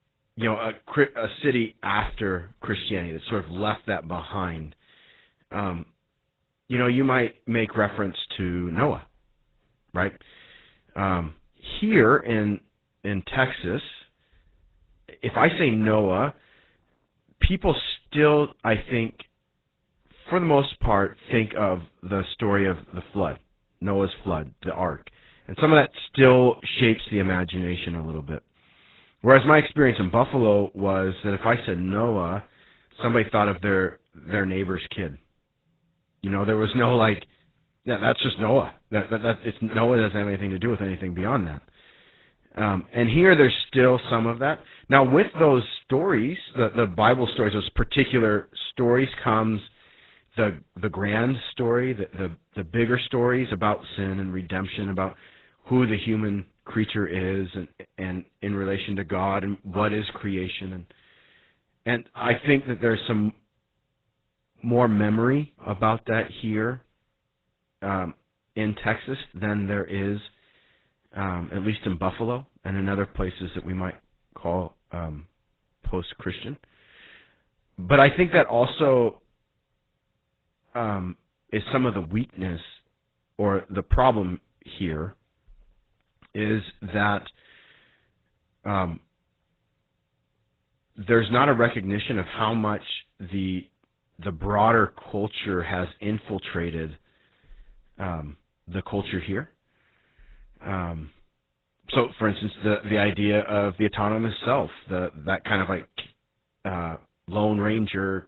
you know a a city after Christianity that sort of left that behind, um, you know you might make reference to Noah, right? Um, here in in Texas, if I say Noah. People still, I think, for the most part, think of the story of the flood, Noah's flood, the ark, and some of that still shapes the imagination a little bit. Whereas my experience in Buffalo was that if I said Noah, somebody thought of their their neighbor's kid. You know, there was no like, yeah, that's just Noah. That, that that it's Noah doesn't have anything to do with anything beyond that. Um, and here there's still some of that. Now with those stories, the, the Bible stories, those particular stories comes the the grand story, the, the, the bigger stories about sin and redemption, about who the human creature is and, and in relation to God and what is creation and and I think that there's some more memory about that here um, in Texas than there is um, at least in Buffalo and in other places that we might call um, post-Christian, but I think that also um, is some of the weakness or the problem here is that um, there's not a recognition of how much the the broader culture has infiltrated um, the culture here um so for instance the the idea of the autonomous self the that kind of like uh lone ranger